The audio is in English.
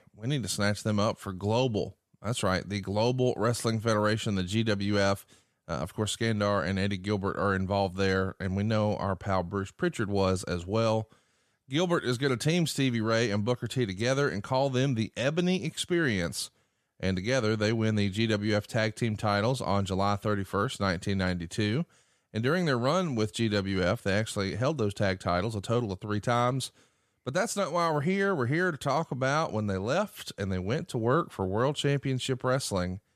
we need to snatch them up for global. That's right, the Global Wrestling Federation, the GWF. Uh, of course, Skandar and Eddie Gilbert are involved there, and we know our pal Bruce Pritchard was as well. Gilbert is going to team Stevie Ray and Booker T together and call them the Ebony Experience. And together, they win the GWF tag team titles on July 31st, 1992. And during their run with GWF, they actually held those tag titles a total of three times, but that's not why we're here. We're here to talk about when they left, and they went to work for World Championship Wrestling.